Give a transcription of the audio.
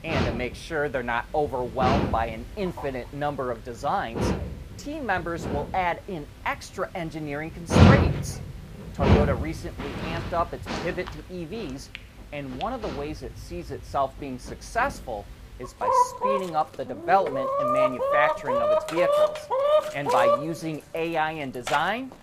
And to make sure they're not overwhelmed by an infinite number of designs, team members will add in extra engineering constraints. Toyota recently amped up its pivot to EVs, and one of the ways it sees itself being successful is by speeding up the development and manufacturing of its vehicles. And by using AI in design,